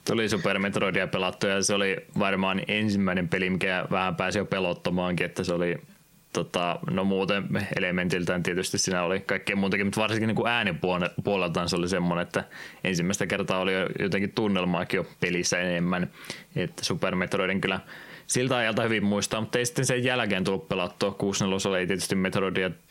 Tuli Super Metroidia pelattua ja se oli varmaan ensimmäinen peli, mikä vähän pääsi jo pelottamaankin, että se oli, tota, no muuten elementiltään tietysti siinä oli kaikkea muutenkin, mutta varsinkin niin ääni puoleltaan se oli semmoinen, että ensimmäistä kertaa oli jo jotenkin tunnelmaakin jo pelissä enemmän. Että Super Metroidin kyllä siltä ajalta hyvin muistaa, mutta ei sitten sen jälkeen tullut pelattua. 64 ei tietysti Metroidia